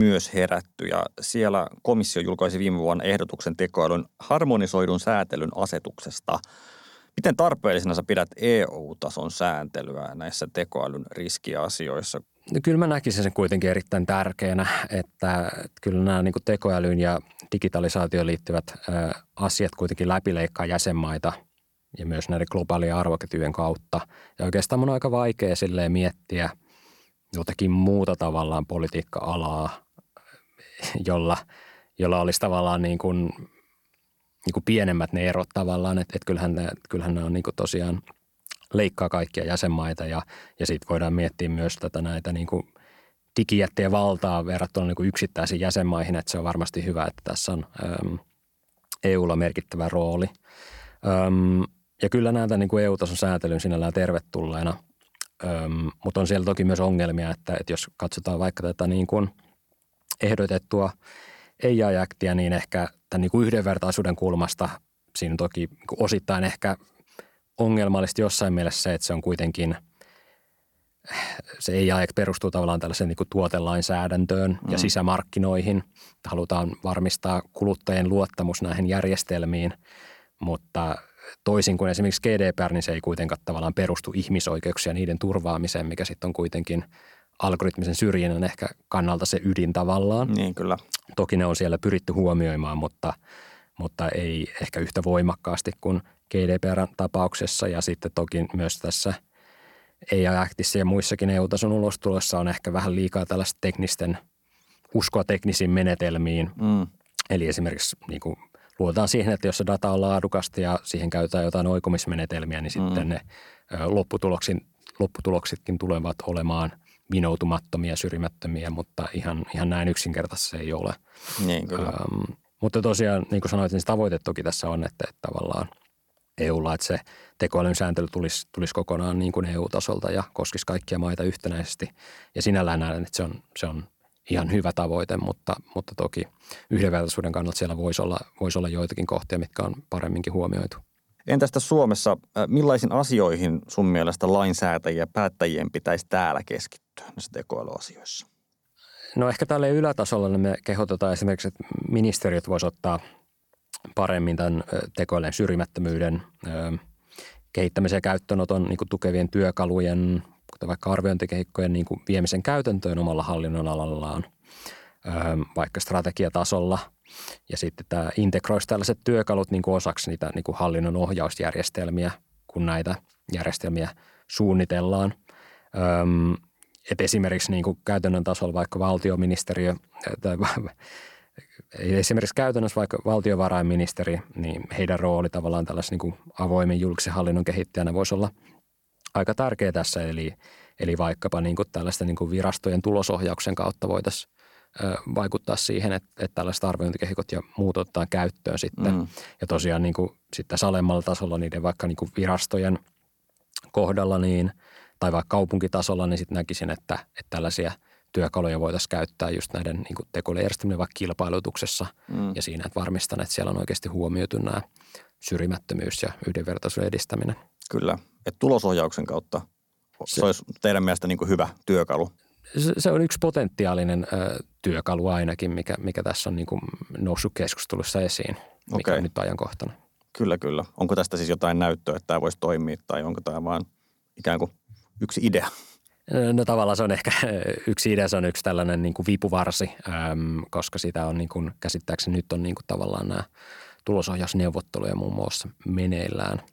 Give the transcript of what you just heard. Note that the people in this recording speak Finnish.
herätty ja siellä komissio julkaisi viime vuonna ehdotuksen tekoälyn harmonisoidun säätelyn asetuksesta. Miten tarpeellisena sinä pidät EU-tason sääntelyä näissä tekoälyn riskiasioissa? No, kyllä mä näkisin sen kuitenkin erittäin tärkeänä, että kyllä nämä tekoälyn ja digitalisaatioon liittyvät asiat kuitenkin läpileikkaa jäsenmaita ja myös näiden globaalien arvoketjujen kautta. ja Oikeastaan mun on aika vaikea miettiä jotakin muuta tavallaan politiikka-alaa, jolla, jolla olisi tavallaan niin kuin, niin kuin pienemmät ne erot tavallaan, että, että kyllähän, ne, kyllähän ne on niin kuin tosiaan leikkaa kaikkia jäsenmaita ja, ja sitten voidaan miettiä myös tätä näitä niin kuin valtaa verrattuna niin kuin yksittäisiin jäsenmaihin, että se on varmasti hyvä, että tässä on EUlla merkittävä rooli. Ja kyllä näitä niin kuin EU-tason säätelyn sinällään tervetulleena – Öm, mutta on siellä toki myös ongelmia, että, että jos katsotaan vaikka tätä niin kuin ehdotettua ei aktia niin ehkä tämän niin kuin yhdenvertaisuuden kulmasta siinä on toki osittain ehkä ongelmallisesti jossain mielessä se, että se on kuitenkin se ei ajak perustuu tavallaan tällaiseen niin tuotelainsäädäntöön mm. ja sisämarkkinoihin. Että halutaan varmistaa kuluttajien luottamus näihin järjestelmiin, mutta toisin kuin esimerkiksi GDPR, niin se ei kuitenkaan tavallaan perustu ihmisoikeuksia ja niiden turvaamiseen, mikä sitten on kuitenkin algoritmisen syrjinnän ehkä kannalta se ydin tavallaan. Niin, kyllä. Toki ne on siellä pyritty huomioimaan, mutta, mutta, ei ehkä yhtä voimakkaasti kuin GDPR-tapauksessa ja sitten toki myös tässä ei aktissa ja muissakin EU-tason ulostuloissa on ehkä vähän liikaa tällaista teknisten uskoa teknisiin menetelmiin. Mm. Eli esimerkiksi niin kuin, Puhutaan siihen, että jos se data on laadukasta ja siihen käytetään jotain oikomismenetelmiä, niin mm. sitten ne lopputuloksin, lopputuloksetkin tulevat olemaan vinoutumattomia, syrjimättömiä, mutta ihan, ihan näin yksinkertaisesti se ei ole. Niin, kyllä. Ähm, mutta tosiaan, niin kuin sanoit, niin se tavoite toki tässä on, että, että tavallaan EUlla, että se tekoälyn sääntely tulisi, tulisi kokonaan niin kuin EU-tasolta ja koskisi kaikkia maita yhtenäisesti. Ja sinällään näen, että se on, se on ihan hyvä tavoite, mutta, mutta toki yhdenvertaisuuden kannalta siellä voisi olla, voisi olla joitakin kohtia, mitkä on paremminkin huomioitu. Entä Suomessa, millaisiin asioihin sun mielestä lainsäätäjien päättäjien pitäisi täällä keskittyä näissä No ehkä tällä ylätasolla niin me kehotetaan esimerkiksi, että ministeriöt voisivat ottaa paremmin tämän tekoilleen syrjimättömyyden kehittämiseen ja käyttöönoton niin tukevien työkalujen vaikka arviointikehikkojen niin kuin, viemisen käytäntöön omalla hallinnon alallaan, vaikka strategiatasolla. Ja sitten tämä integroisi tällaiset työkalut niin kuin osaksi niitä hallinnon ohjausjärjestelmiä, kun näitä järjestelmiä suunnitellaan. Että esimerkiksi niin kuin, käytännön tasolla vaikka valtioministeriö – Esimerkiksi käytännössä vaikka valtiovarainministeri, niin heidän rooli tavallaan tällaisen niin avoimen julkisen hallinnon kehittäjänä voisi olla aika tärkeä tässä, eli, eli vaikkapa niin kuin tällaisten niin kuin virastojen tulosohjauksen kautta voitaisiin ö, vaikuttaa siihen, että, että tällaiset arviointikehikot ja muut otetaan käyttöön sitten. Mm. Ja tosiaan niin kuin sitten salemmalla tasolla niiden vaikka niin kuin virastojen kohdalla niin, tai vaikka kaupunkitasolla, niin sitten näkisin, että, että tällaisia työkaluja voitaisiin käyttää just näiden niin tekojen järjestäminen vaikka kilpailutuksessa mm. ja siinä, että varmistan, että siellä on oikeasti huomioitu nämä syrjimättömyys ja yhdenvertaisuuden edistäminen. Kyllä. Että tulosohjauksen kautta se olisi teidän mielestä niin hyvä työkalu? Se on yksi potentiaalinen ö, työkalu ainakin, mikä, mikä tässä on niin noussut keskustelussa esiin, mikä Okei. on nyt ajankohtana. Kyllä, kyllä. Onko tästä siis jotain näyttöä, että tämä voisi toimia tai onko tämä vain ikään kuin yksi idea? No tavallaan se on ehkä yksi idea, se on yksi tällainen niin vipuvarsi, koska sitä on niin kuin, käsittääkseni nyt on niin kuin tavallaan nämä tulosajasneuvotteluja muun mm. muassa meneillään